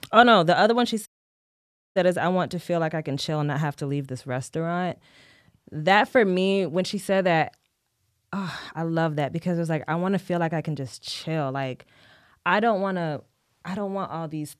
oh no, the other one she said is, I want to feel like I can chill and not have to leave this restaurant. That for me, when she said that, oh, I love that because it was like I want to feel like I can just chill. Like I don't want to, I don't want all these